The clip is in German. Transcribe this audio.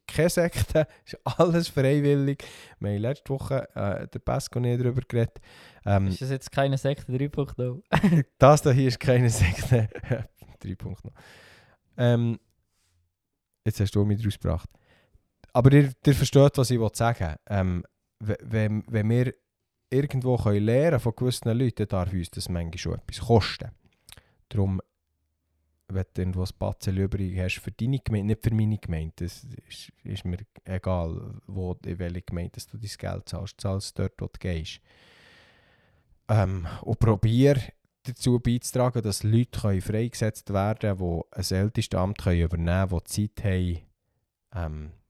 dus keine Sekte, es ist alles freiwillig. Wir haben in letzter Woche den Pass nie drüber geredet. Ist das jetzt keine Sekte, drei Punkt Das da hier ist kein Sekte drei Punkt noch. Jetzt hast du mich draus gebracht. Aber ihr versteht, was ich sagen würde. Wenn wir irgendwo lehren von gewissen Leuten, darf heißt, dass man schon etwas kosten. Darum, wenn du etwas passen möchtest, für deine Gemeinde, nicht für meine Gemeinde, das ist, ist mir egal, wo, in welcher Gemeinde dass du dein Geld zahlst, zahlst du dort, wo du gehst. Ähm, und probiere, dazu beizutragen, dass Leute freigesetzt werden können, die ein seltenes Amt übernehmen können, die Zeit haben, ähm,